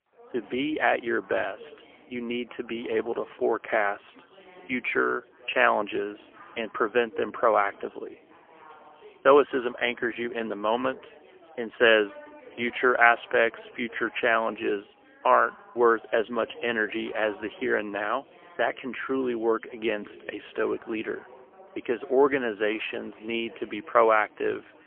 to be at your best, you need to be able to forecast future challenges and prevent them proactively. Stoicism anchors you in the moment and says future aspects, future challenges aren't worth as much energy as the here and now. That can truly work against a Stoic leader because organizations need to be proactive